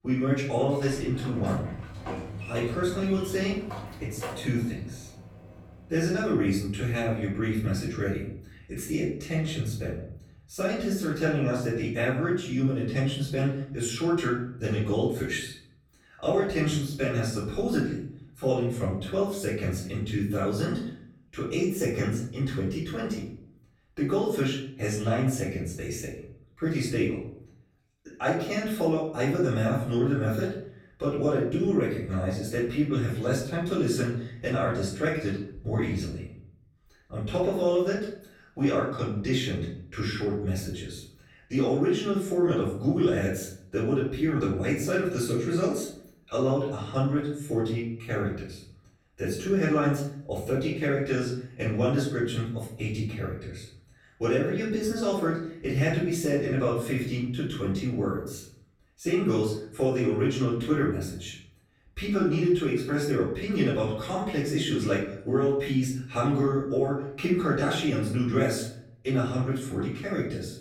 we merge all of this into one. I personally would say, it's two things. There's another reason to have your brief message ready. It's the attention span. Scientists are telling us that the average human attention span is shorter than a goldfish's. Our attention span has supposedly fallen from 12 seconds in 2000 to 8 seconds in 2020. The goldfish has 9 seconds, they say. Pretty stable. I can't follow either the math nor the method. But what I do recognize is that people have less time to listen and are distracted more easily. On top of all of that, we are conditioned to short messages. The original format of Google Ads that would appear on the right side of the search results allowed 140 characters. That's two headlines of 30 characters and one description of 80 characters. Whatever your business offered, it had to be said in about 15 to 20 words. Same goes for the original Twitter message. People needed to express their opinion about complex issues like world peace, hunger, or Kim Kardashian's new dress in 140 characters.